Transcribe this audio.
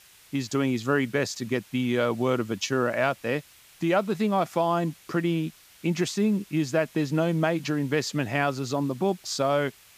he's doing his very best to get the uh, word of Atura out there. The other thing I find pretty interesting is that there's no major investment houses on the book, so